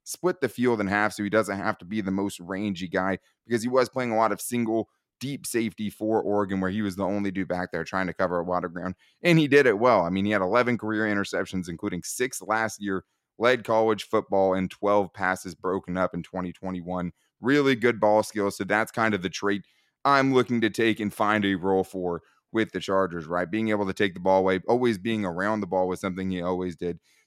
Split the field in half, so he doesn't have to be the most rangy guy because he was playing a lot of single deep safety for Oregon, where he was the only dude back there trying to cover a water ground, and he did it well. I mean, he had 11 career interceptions, including six last year. Led college football and 12 passes broken up in 2021. Really good ball skills. So that's kind of the trait I'm looking to take and find a role for with the Chargers, right? Being able to take the ball away, always being around the ball was something he always did.